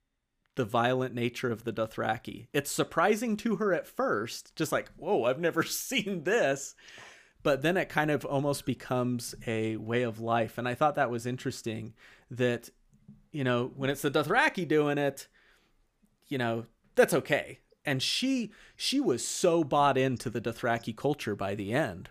the violent nature of the Dothraki. It's surprising to her at first, just like, whoa, I've never seen this. But then it kind of almost becomes a way of life. And I thought that was interesting that, you know, when it's the Dothraki doing it, you know, that's okay. And she she was so bought into the Dothraki culture by the end,